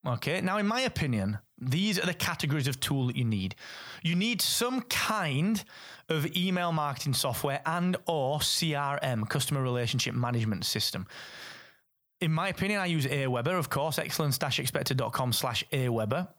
Okay, now in my opinion, these are the categories of tool that you need. You need some kind of email marketing software and or CRM customer relationship management system. In my opinion, I use Aweber, of course, excellence-expected.com/slash Aweber.